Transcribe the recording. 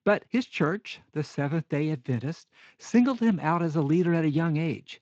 but his church the seventh day adventist singled him out as a leader at a young age